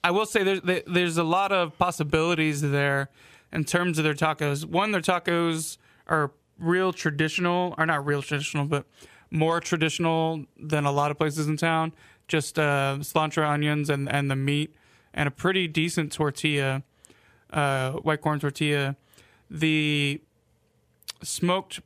I will say there's there's a lot of possibilities there in terms of their tacos. One, their tacos are real traditional, Or not real traditional, but more traditional than a lot of places in town. Just uh, cilantro, onions, and and the meat, and a pretty decent tortilla, uh, white corn tortilla. The Smoked